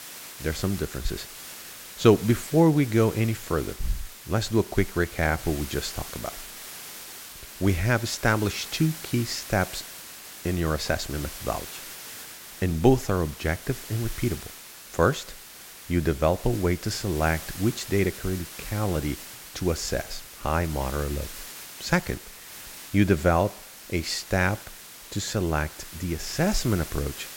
There are some differences. So before we go any further, let's do a quick recap of what we just talked about. We have established two key steps in your assessment methodology, and both are objective and repeatable. First, you develop a way to select which data criticality to assess, high, moderate, or low. Second, you develop a step to select the assessment approach,